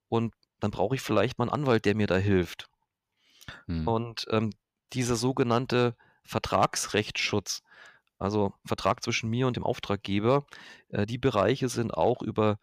Und dann brauche ich vielleicht mal einen Anwalt, der mir da hilft. Hm. Und ähm, dieser sogenannte Vertragsrechtsschutz, also, Vertrag zwischen mir und dem Auftraggeber, die Bereiche sind auch über